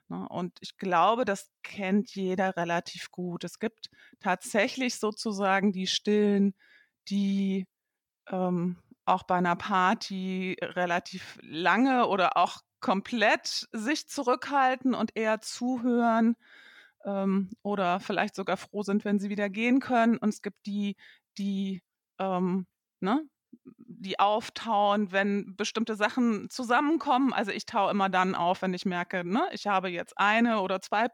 Und ich glaube, das kennt jeder relativ gut. Es gibt tatsächlich sozusagen die Stillen, die ähm, auch bei einer Party relativ lange oder auch komplett sich zurückhalten und eher zuhören ähm, oder vielleicht sogar froh sind, wenn sie wieder gehen können. und es gibt die, die ähm, ne, die auftauen, wenn bestimmte Sachen zusammenkommen also ich tau immer dann auf, wenn ich merke ne, ich habe jetzt eine oder zwei